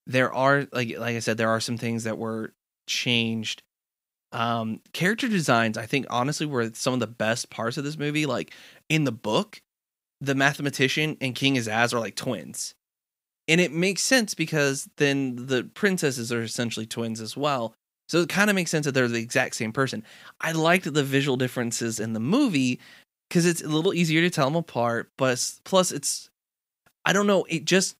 There are, like, like I said, there are some things that were changed. Um, Character designs, I think, honestly, were some of the best parts of this movie. Like in the book, the mathematician and King Azaz are like twins, and it makes sense because then the princesses are essentially twins as well. So it kind of makes sense that they're the exact same person. I liked the visual differences in the movie because it's a little easier to tell them apart. But it's, plus, it's I don't know. It just